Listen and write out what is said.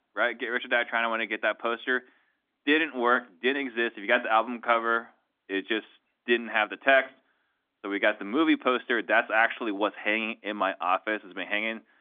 right? Get rich or die trying. I want to get that poster. Didn't work, didn't exist. If you got the album cover, it just didn't have the text. So, we got the movie poster. That's actually what's hanging in my office. has been hanging.